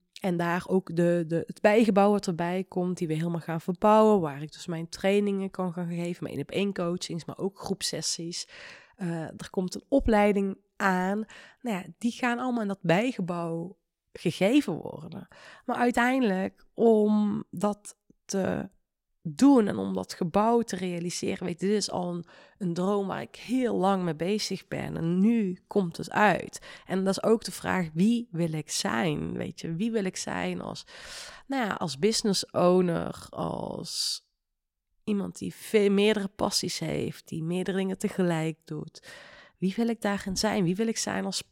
en daar ook de, de, het bijgebouw wat erbij komt, die we helemaal gaan verbouwen. Waar ik dus mijn trainingen kan gaan geven. Mijn 1 op één coachings, maar ook groepsessies. Uh, er komt een opleiding aan. Nou ja, die gaan allemaal in dat bijgebouw gegeven worden. Maar uiteindelijk, om dat te. Doen. En om dat gebouw te realiseren, weet je, dit is al een, een droom waar ik heel lang mee bezig ben en nu komt het uit. En dat is ook de vraag, wie wil ik zijn? Weet je, wie wil ik zijn als, nou ja, als business owner, als iemand die veel meerdere passies heeft, die meerdere dingen tegelijk doet? Wie wil ik daarin zijn? Wie wil ik zijn als